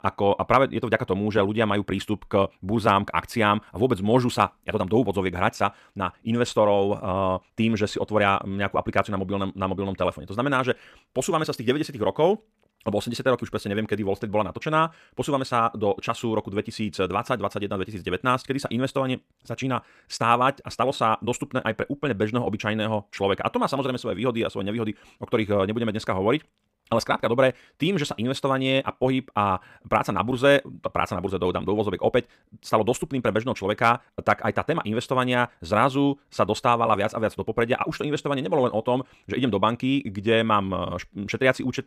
ako, a práve je to vďaka tomu, že ľudia majú prístup k burzám, k akciám a vôbec môžu sa, ja to tam do úvodzoviek, hrať sa na investorov e, tým, že si otvoria nejakú aplikáciu na mobilnom na telefóne. To znamená, že posúvame sa z tých 90. rokov, lebo 80. roky už presne neviem, kedy Wall Street bola natočená. Posúvame sa do času roku 2020, 2021, 2019, kedy sa investovanie začína stávať a stalo sa dostupné aj pre úplne bežného, obyčajného človeka. A to má samozrejme svoje výhody a svoje nevýhody, o ktorých nebudeme dneska hovoriť. Ale zkrátka dobré, tým, že sa investovanie a pohyb a práca na burze, práca na burze do úvozoviek opäť, stalo dostupným pre bežného človeka, tak aj tá téma investovania zrazu sa dostávala viac a viac do popredia a už to investovanie nebolo len o tom, že idem do banky, kde mám šetriaci účet